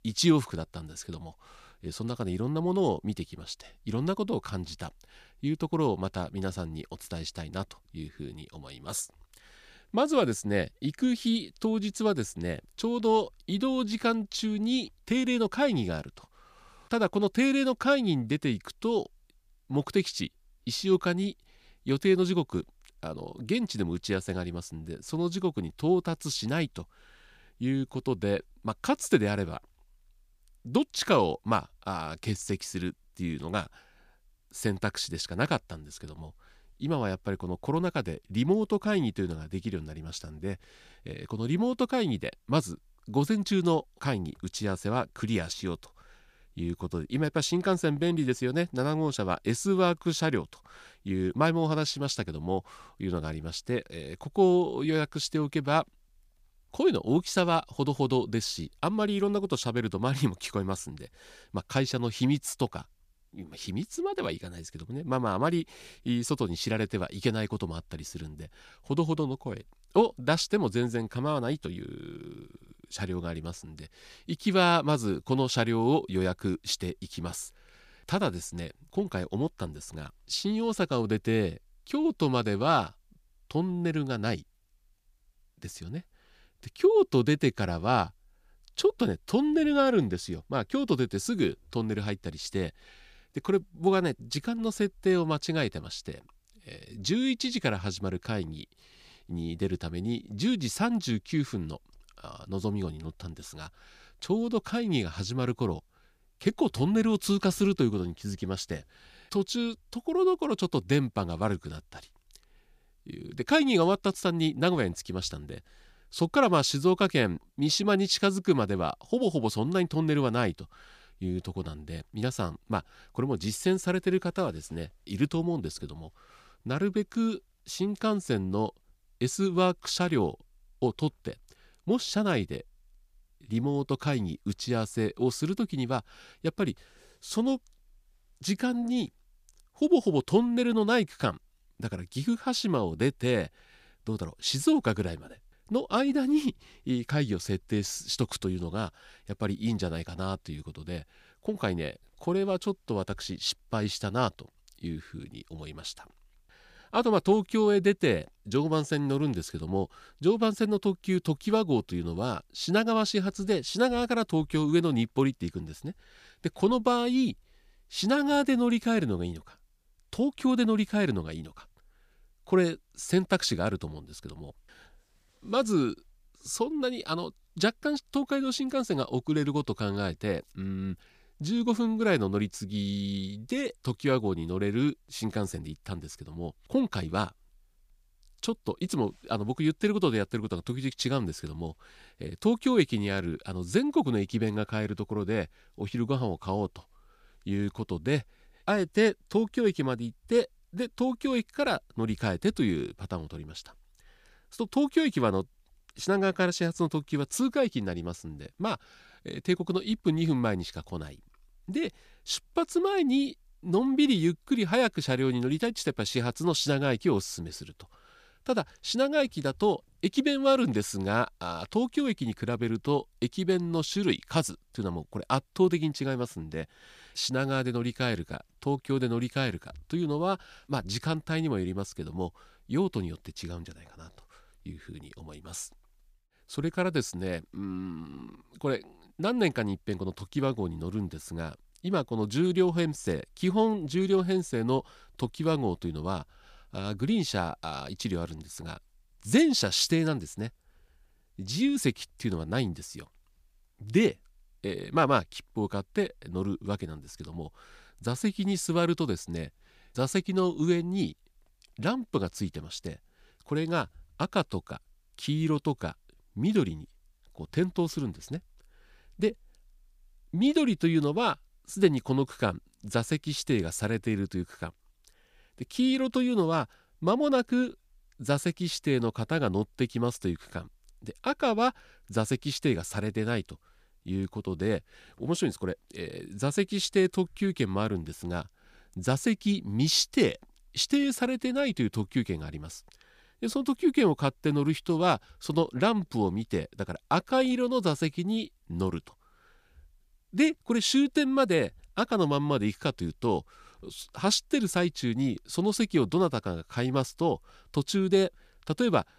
一往復だったんですけども、えー、その中でいろんなものを見てきましていろんなことを感じた。いうところをまた皆さんにお伝えしたいいなとううふうに思いますまずはですね行く日当日はですねちょうど移動時間中に定例の会議があるとただこの定例の会議に出ていくと目的地石岡に予定の時刻あの現地でも打ち合わせがありますのでその時刻に到達しないということで、まあ、かつてであればどっちかを、まあ、あ欠席するっていうのが選択肢でしかなかったんですけども今はやっぱりこのコロナ禍でリモート会議というのができるようになりましたんで、えー、このリモート会議でまず午前中の会議打ち合わせはクリアしようということで今やっぱり新幹線便利ですよね7号車は S ワーク車両という前もお話ししましたけどもいうのがありまして、えー、ここを予約しておけば声の大きさはほどほどですしあんまりいろんなことをしゃべると周りにも聞こえますんで、まあ、会社の秘密とか秘密まではいかないですけどもねまあまああまり外に知られてはいけないこともあったりするんでほどほどの声を出しても全然構わないという車両がありますんで行きはまずこの車両を予約していきますただですね今回思ったんですが新大阪を出て京都までではトンネルがないですよねで京都出てからはちょっとねトンネルがあるんですよ、まあ、京都出てすぐトンネル入ったりしてでこれ僕はね時間の設定を間違えてまして、えー、11時から始まる会議に出るために10時39分ののぞみ号に乗ったんですがちょうど会議が始まる頃結構トンネルを通過するということに気づきまして途中ところどころちょっと電波が悪くなったりで会議が終わった途端に名古屋に着きましたんでそこから、まあ、静岡県三島に近づくまではほぼほぼそんなにトンネルはないと。いうとこなんで皆さんまあこれも実践されている方はですねいると思うんですけどもなるべく新幹線の S ワーク車両をとってもし車内でリモート会議打ち合わせをするときにはやっぱりその時間にほぼほぼトンネルのない区間だから岐阜羽島を出てどうだろう静岡ぐらいまで。の間に会議を設定しとくというのがやっぱりいいんじゃないかなということで今回ねこれはちょっと私失敗したなというふうに思いましたあとまあ東京へ出て常磐線に乗るんですけども常磐線の特急時和号というのは品川始発で品川から東京上の日暮里っていくんですねでこの場合品川で乗り換えるのがいいのか東京で乗り換えるのがいいのかこれ選択肢があると思うんですけどもまずそんなにあの若干東海道新幹線が遅れることを考えてうん15分ぐらいの乗り継ぎで常盤号に乗れる新幹線で行ったんですけども今回はちょっといつもあの僕言ってることでやってることが時々違うんですけどもえ東京駅にあるあの全国の駅弁が買えるところでお昼ご飯を買おうということであえて東京駅まで行ってで東京駅から乗り換えてというパターンを取りました。東京駅はの品川から始発の特急は通過駅になりますので、まあえー、帝国の1分2分前にしか来ないで出発前にのんびりゆっくり早く車両に乗りたいってやっぱり始発の品川駅をおすすめするとただ品川駅だと駅弁はあるんですが東京駅に比べると駅弁の種類数というのはもうこれ圧倒的に違いますので品川で乗り換えるか東京で乗り換えるかというのは、まあ、時間帯にもよりますけども用途によって違うんじゃないかなと。いいう,うに思いますそれからですねうんこれ何年かにいっぺんこのトキ号に乗るんですが今この重量編成基本重量編成のトキ号というのはあグリーン車1両あるんですが全車指定なんですね自由席っていうのはないんですよ。で、えー、まあまあ切符を買って乗るわけなんですけども座席に座るとですね座席の上にランプがついてましてこれが赤ととかか黄色とか緑にこう点灯するんですねで緑というのはすでにこの区間座席指定がされているという区間で黄色というのは間もなく座席指定の方が乗ってきますという区間で赤は座席指定がされてないということで面白いんですこれ、えー、座席指定特急券もあるんですが座席未指定指定されてないという特急券があります。でその特急券を買って乗る人はそのランプを見てだから赤色の座席に乗るとでこれ終点まで赤のまんまで行くかというと走ってる最中にその席をどなたかが買いますと途中で例えば